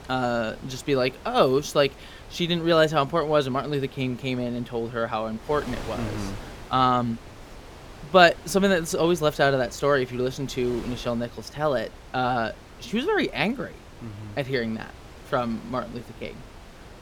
just be like oh she's like she didn't realize how important it was and martin luther king came in and told her how important it was mm-hmm. um, but something that's always left out of that story if you listen to nichelle nichols tell it uh, she was very angry mm-hmm. at hearing that from martin luther king